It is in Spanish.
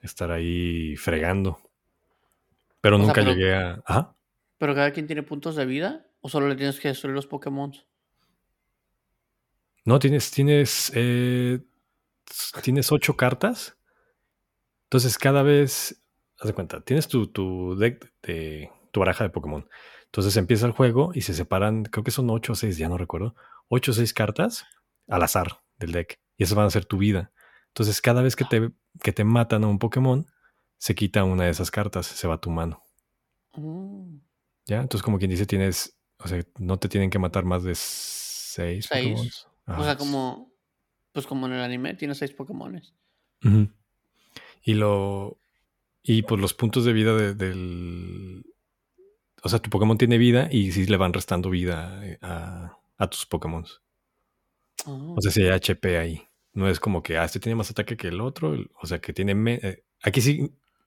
estar ahí fregando. Pero o sea, nunca pero, llegué a. ¿ajá? ¿Pero cada quien tiene puntos de vida? ¿O solo le tienes que destruir los Pokémon? No, tienes. Tienes, eh, tienes ocho cartas. Entonces cada vez. Haz de cuenta, tienes tu, tu deck de tu baraja de Pokémon. Entonces empieza el juego y se separan, creo que son ocho o seis, ya no recuerdo. Ocho o seis cartas al azar del deck. Y esas van a ser tu vida. Entonces, cada vez que, ah. te, que te matan a un Pokémon, se quita una de esas cartas, se va a tu mano. Uh-huh. ¿Ya? Entonces, como quien dice, tienes... O sea, no te tienen que matar más de seis, seis. Pokémon. Ah. O sea, como... Pues como en el anime, tienes seis Pokémon. Uh-huh. Y lo... Y pues los puntos de vida del... De, de o sea, tu Pokémon tiene vida y sí le van restando vida a, a, a tus Pokémon. Oh. O sea, si hay HP ahí. No es como que ah, este tiene más ataque que el otro. O sea, que tiene. Me- Aquí sí.